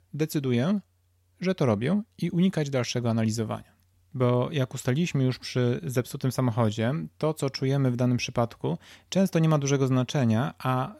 decyduję, że to robię i unikać dalszego analizowania. Bo jak ustaliliśmy już przy zepsutym samochodzie, to co czujemy w danym przypadku często nie ma dużego znaczenia, a